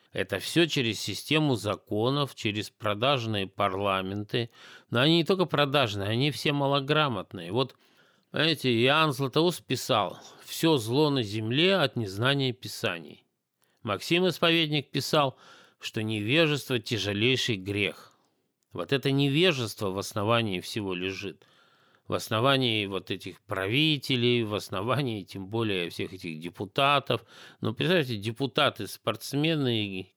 Это все через систему законов, через продажные парламенты, но они не только продажные, они все малограмотные. Вот, знаете, Иоанн Златоуст писал: "Все зло на земле от незнания Писаний". Максим Исповедник писал, что невежество тяжелейший грех. Вот это невежество в основании всего лежит. В основании вот этих правителей, в основании тем более всех этих депутатов. Но ну, представьте, депутаты, спортсмены,